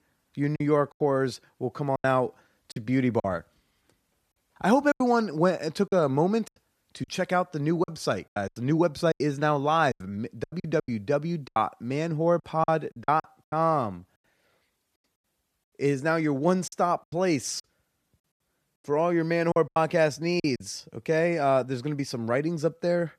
your New York whores will come on out to Beauty Bar. I hope everyone went, took a moment to check out the new website, guys. The new website is now live. www.manhorpod.com is now your one stop place for all your Manhor podcast needs. Okay? Uh, there's going to be some writings up there.